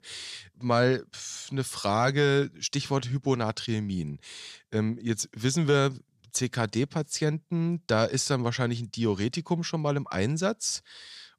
Mal eine Frage, Stichwort Hyponatremin. Jetzt wissen wir, CKD-Patienten, da ist dann wahrscheinlich ein Diuretikum schon mal im Einsatz.